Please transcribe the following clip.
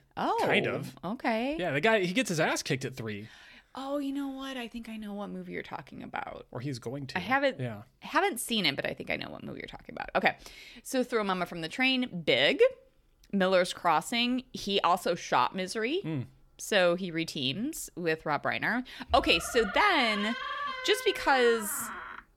Oh, kind of. Okay. Yeah, the guy he gets his ass kicked at three. Oh, you know what? I think I know what movie you're talking about. Or he's going to. I haven't Yeah. I haven't seen it, but I think I know what movie you're talking about. Okay. So Throw Mama from the Train, Big, Miller's Crossing, he also shot Misery. Mm. So he reteams with Rob Reiner. Okay, so then just because